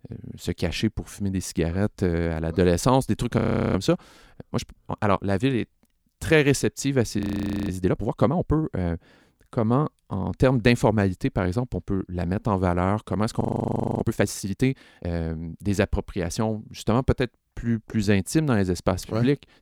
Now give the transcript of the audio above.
se, euh, se cacher pour fumer des cigarettes euh, à l'adolescence, des trucs comme ça. Moi, je, alors la ville est très réceptive à ces idées-là pour voir comment on peut. Euh, Comment, en termes d'informalité, par exemple, on peut la mettre en valeur Comment est-ce qu'on peut faciliter euh, des appropriations, justement, peut-être plus, plus intimes dans les espaces publics ouais.